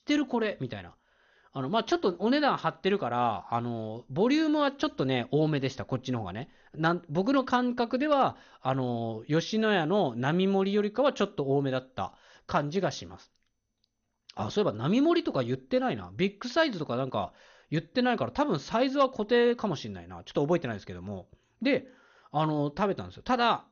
てるこれ、みたいな。あの、まあ、ちょっとお値段張ってるから、あの、ボリュームはちょっとね、多めでした、こっちの方がね。なん僕の感覚では、あの、吉野家の並盛よりかはちょっと多めだった感じがします。あ、そういえば波盛りとか言ってないな。ビッグサイズとかなんか言ってないから多分サイズは固定かもしんないな。ちょっと覚えてないですけども。で、あの、食べたんですよ。ただ